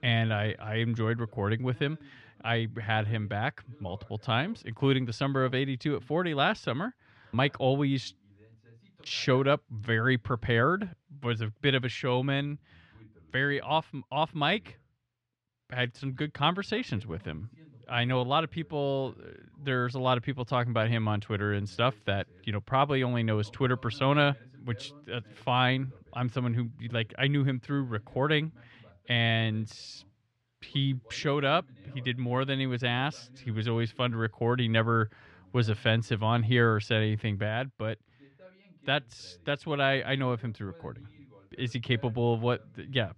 and I, I enjoyed recording with him i had him back multiple times including the summer of 82 at 40 last summer mike always showed up very prepared was a bit of a showman very off, off mic I had some good conversations with him i know a lot of people there's a lot of people talking about him on twitter and stuff that you know probably only know his twitter persona which that's uh, fine. I'm someone who like I knew him through recording and he showed up. He did more than he was asked. He was always fun to record. He never was offensive on here or said anything bad, but that's that's what I, I know of him through recording. Is he capable of what? Yeah,